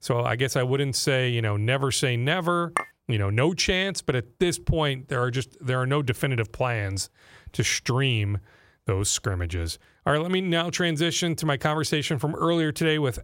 so I guess I wouldn't say you know never say never you know no chance but at this point there are just there are no definitive plans to stream those scrimmages all right. Let me now transition to my conversation from earlier today with